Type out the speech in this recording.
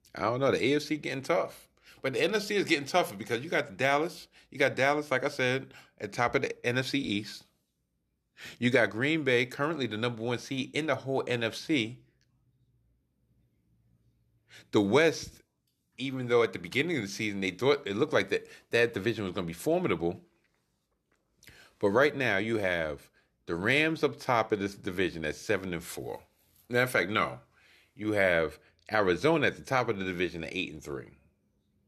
I don't know. The AFC getting tough. But the NFC is getting tougher because you got the Dallas. You got Dallas, like I said, at top of the NFC East. You got Green Bay, currently the number one seed in the whole NFC. The West, even though at the beginning of the season they thought it looked like that that division was going to be formidable, but right now you have the Rams up top of this division at seven and four. Matter of fact, no, you have Arizona at the top of the division at eight and three.